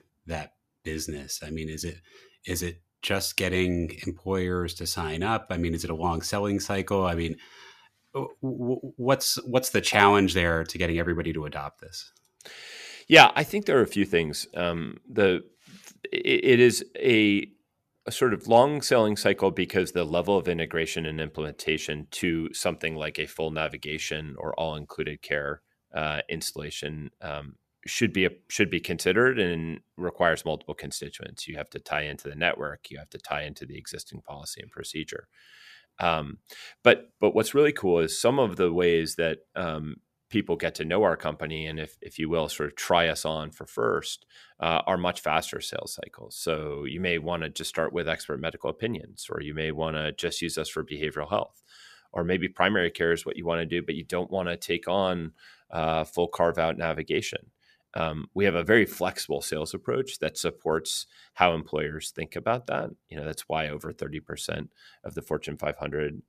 that business? I mean, is it is it just getting employers to sign up? I mean, is it a long selling cycle? I mean, what's what's the challenge there to getting everybody to adopt this? Yeah, I think there are a few things. Um, the it is a, a sort of long selling cycle because the level of integration and implementation to something like a full navigation or all included care uh, installation um, should be a, should be considered and requires multiple constituents. You have to tie into the network. You have to tie into the existing policy and procedure. Um, but but what's really cool is some of the ways that. Um, People get to know our company, and if, if you will, sort of try us on for first, uh, are much faster sales cycles. So, you may want to just start with expert medical opinions, or you may want to just use us for behavioral health, or maybe primary care is what you want to do, but you don't want to take on uh, full carve out navigation. Um, we have a very flexible sales approach that supports how employers think about that. You know, that's why over 30% of the Fortune 500